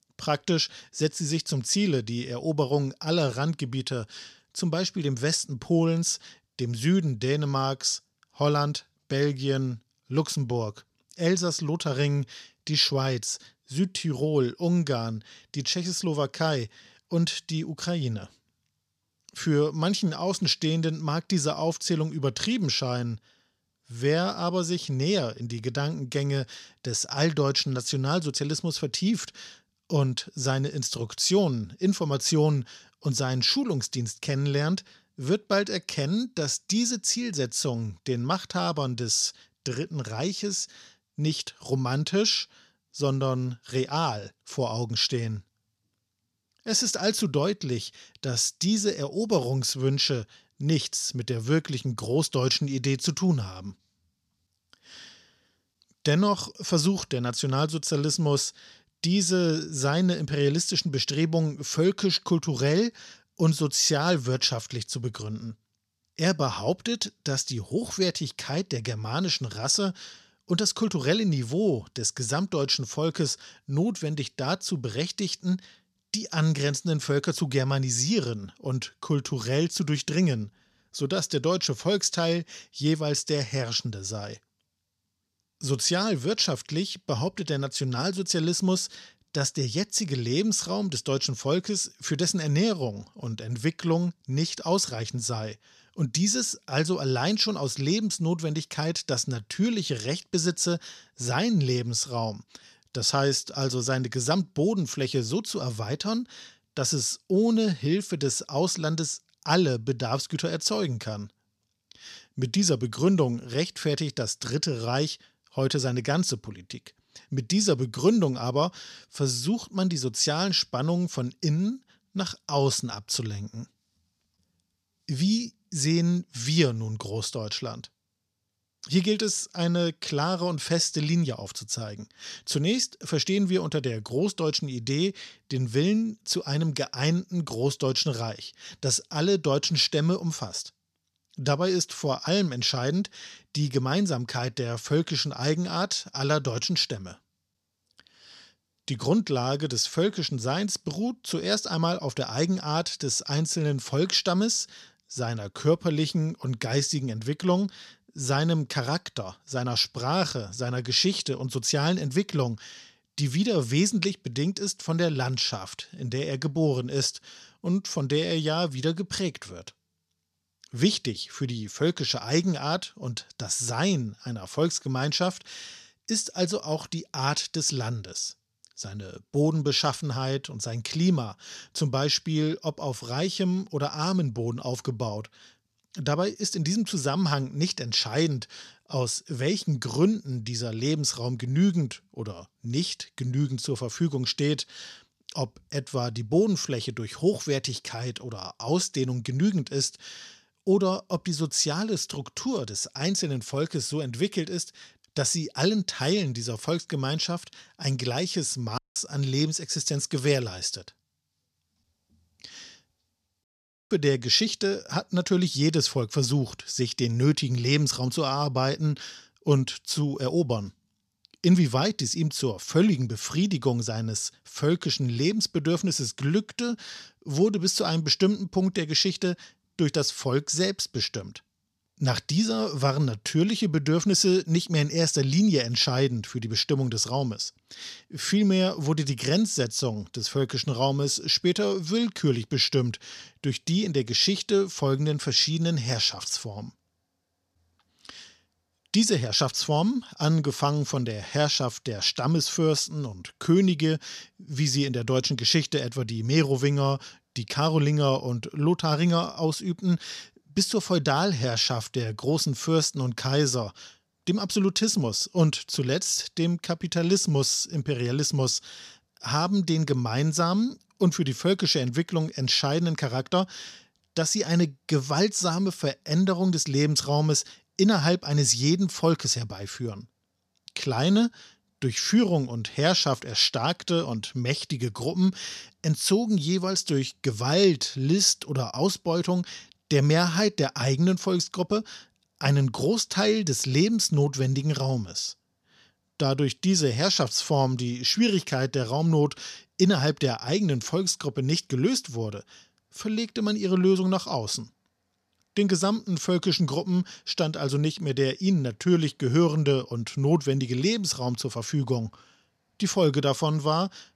Praktisch setzt sie sich zum Ziel die Eroberung aller Randgebiete, zum Beispiel dem Westen Polens, dem Süden Dänemarks, Holland, Belgien, Luxemburg, elsaß lothringen die Schweiz, Südtirol, Ungarn, die Tschechoslowakei und die Ukraine. Für manchen Außenstehenden mag diese Aufzählung übertrieben scheinen, wer aber sich näher in die Gedankengänge des alldeutschen Nationalsozialismus vertieft und seine Instruktionen, Informationen und seinen Schulungsdienst kennenlernt, wird bald erkennen, dass diese Zielsetzung den Machthabern des Dritten Reiches nicht romantisch, sondern real vor Augen stehen. Es ist allzu deutlich, dass diese Eroberungswünsche nichts mit der wirklichen großdeutschen Idee zu tun haben. Dennoch versucht der Nationalsozialismus, diese seine imperialistischen Bestrebungen völkisch-kulturell und sozialwirtschaftlich zu begründen. Er behauptet, dass die Hochwertigkeit der germanischen Rasse, und das kulturelle Niveau des gesamtdeutschen Volkes notwendig dazu berechtigten, die angrenzenden Völker zu germanisieren und kulturell zu durchdringen, sodass der deutsche Volksteil jeweils der Herrschende sei. Sozialwirtschaftlich behauptet der Nationalsozialismus, dass der jetzige Lebensraum des deutschen Volkes für dessen Ernährung und Entwicklung nicht ausreichend sei und dieses also allein schon aus lebensnotwendigkeit das natürliche recht besitze seinen lebensraum das heißt also seine gesamtbodenfläche so zu erweitern dass es ohne hilfe des auslandes alle bedarfsgüter erzeugen kann mit dieser begründung rechtfertigt das dritte reich heute seine ganze politik mit dieser begründung aber versucht man die sozialen spannungen von innen nach außen abzulenken wie sehen wir nun Großdeutschland? Hier gilt es, eine klare und feste Linie aufzuzeigen. Zunächst verstehen wir unter der Großdeutschen Idee den Willen zu einem geeinten Großdeutschen Reich, das alle deutschen Stämme umfasst. Dabei ist vor allem entscheidend die Gemeinsamkeit der völkischen Eigenart aller deutschen Stämme. Die Grundlage des völkischen Seins beruht zuerst einmal auf der Eigenart des einzelnen Volksstammes, seiner körperlichen und geistigen Entwicklung, seinem Charakter, seiner Sprache, seiner Geschichte und sozialen Entwicklung, die wieder wesentlich bedingt ist von der Landschaft, in der er geboren ist und von der er ja wieder geprägt wird. Wichtig für die völkische Eigenart und das Sein einer Volksgemeinschaft ist also auch die Art des Landes seine Bodenbeschaffenheit und sein Klima, zum Beispiel ob auf reichem oder armen Boden aufgebaut. Dabei ist in diesem Zusammenhang nicht entscheidend, aus welchen Gründen dieser Lebensraum genügend oder nicht genügend zur Verfügung steht, ob etwa die Bodenfläche durch Hochwertigkeit oder Ausdehnung genügend ist, oder ob die soziale Struktur des einzelnen Volkes so entwickelt ist, dass sie allen Teilen dieser Volksgemeinschaft ein gleiches Maß an Lebensexistenz gewährleistet. Laufe der Geschichte hat natürlich jedes Volk versucht, sich den nötigen Lebensraum zu erarbeiten und zu erobern. Inwieweit dies ihm zur völligen Befriedigung seines völkischen Lebensbedürfnisses glückte, wurde bis zu einem bestimmten Punkt der Geschichte durch das Volk selbst bestimmt. Nach dieser waren natürliche Bedürfnisse nicht mehr in erster Linie entscheidend für die Bestimmung des Raumes. Vielmehr wurde die Grenzsetzung des völkischen Raumes später willkürlich bestimmt durch die in der Geschichte folgenden verschiedenen Herrschaftsformen. Diese Herrschaftsformen, angefangen von der Herrschaft der Stammesfürsten und Könige, wie sie in der deutschen Geschichte etwa die Merowinger, die Karolinger und Lotharinger ausübten, bis zur Feudalherrschaft der großen Fürsten und Kaiser, dem Absolutismus und zuletzt dem Kapitalismus-Imperialismus, haben den gemeinsamen und für die völkische Entwicklung entscheidenden Charakter, dass sie eine gewaltsame Veränderung des Lebensraumes innerhalb eines jeden Volkes herbeiführen. Kleine, durch Führung und Herrschaft erstarkte und mächtige Gruppen entzogen jeweils durch Gewalt, List oder Ausbeutung der Mehrheit der eigenen Volksgruppe einen Großteil des lebensnotwendigen Raumes. Da durch diese Herrschaftsform die Schwierigkeit der Raumnot innerhalb der eigenen Volksgruppe nicht gelöst wurde, verlegte man ihre Lösung nach außen. Den gesamten völkischen Gruppen stand also nicht mehr der ihnen natürlich gehörende und notwendige Lebensraum zur Verfügung. Die Folge davon war,